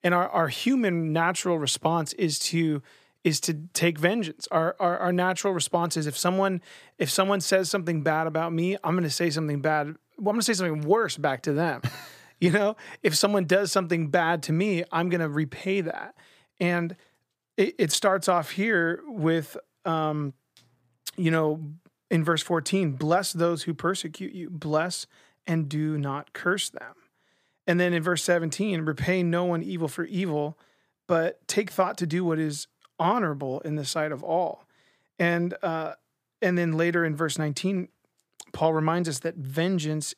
and our, our human natural response is to is to take vengeance. Our, our, our natural response is if someone if someone says something bad about me I'm going to say something bad. Well, I'm going to say something worse back to them, you know. If someone does something bad to me, I'm going to repay that. And it, it starts off here with, um, you know, in verse 14, bless those who persecute you, bless and do not curse them. And then in verse 17, repay no one evil for evil, but take thought to do what is honorable in the sight of all. And uh, and then later in verse 19. Paul reminds us that vengeance